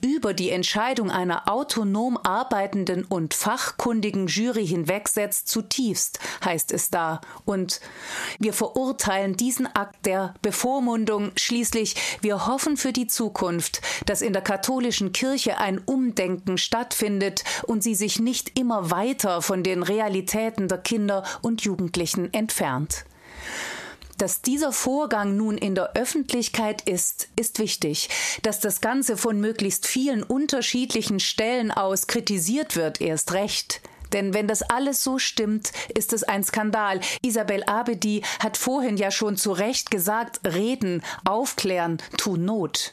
über die Entscheidung einer autonom arbeitenden und fachkundigen Jury hinwegsetzt zutiefst, heißt es da, und wir verurteilen diesen Akt der Bevormundung schließlich wir hoffen für die Zukunft, dass in der katholischen Kirche ein Umdenken stattfindet und sie sich nicht immer weiter von den Realitäten der Kinder und Jugendlichen entfernt. Dass dieser Vorgang nun in der Öffentlichkeit ist, ist wichtig. Dass das Ganze von möglichst vielen unterschiedlichen Stellen aus kritisiert wird, erst recht. Denn wenn das alles so stimmt, ist es ein Skandal. Isabel Abedi hat vorhin ja schon zu Recht gesagt, reden, aufklären, tun Not.